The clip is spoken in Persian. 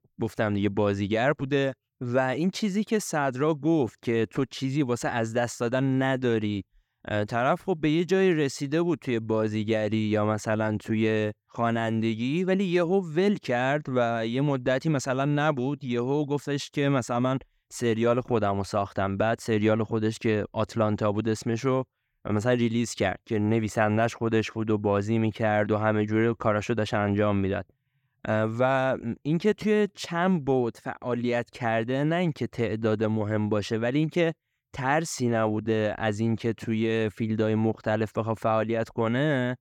گفتم دیگه بازیگر بوده و این چیزی که صدرا گفت که تو چیزی واسه از دست دادن نداری طرف خب به یه جایی رسیده بود توی بازیگری یا مثلا توی خوانندگی ولی یهو یه ول کرد و یه مدتی مثلا نبود یهو یه گفتش که مثلا سریال خودم رو ساختم بعد سریال خودش که آتلانتا بود اسمش رو مثلا ریلیز کرد که نویسندش خودش بود و بازی میکرد و همه جوری کاراشو داشت انجام میداد و اینکه توی چند بود فعالیت کرده نه اینکه تعداد مهم باشه ولی اینکه ترسی نبوده از اینکه توی فیلدهای مختلف بخواد فعالیت کنه